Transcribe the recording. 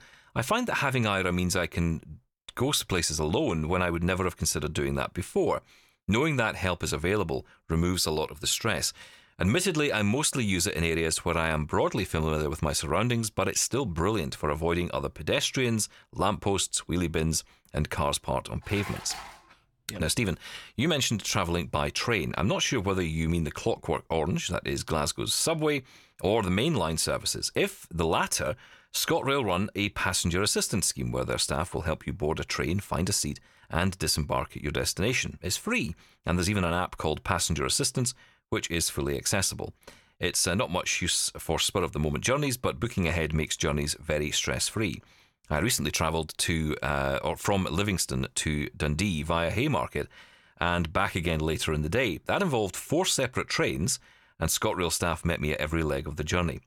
I find that having Ira means I can go to places alone when I would never have considered doing that before. Knowing that help is available removes a lot of the stress. Admittedly, I mostly use it in areas where I am broadly familiar with my surroundings, but it's still brilliant for avoiding other pedestrians, lampposts, wheelie bins, and cars parked on pavements. Yeah. Now, Stephen, you mentioned travelling by train. I'm not sure whether you mean the Clockwork Orange, that is Glasgow's subway, or the mainline services. If the latter, ScotRail run a passenger assistance scheme where their staff will help you board a train, find a seat, and disembark at your destination. It's free, and there's even an app called Passenger Assistance which is fully accessible it's uh, not much use for spur of the moment journeys but booking ahead makes journeys very stress free i recently travelled to uh, or from livingston to dundee via haymarket and back again later in the day that involved four separate trains and scotrail staff met me at every leg of the journey